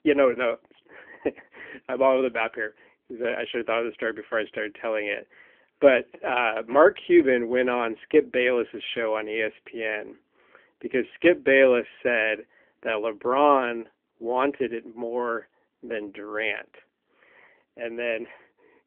yeah, know, no, no. I'm all over the map here. I should have thought of the story before I started telling it, but uh, Mark Cuban went on Skip Bayless' show on ESPN because Skip Bayless said that LeBron wanted it more than Durant, and then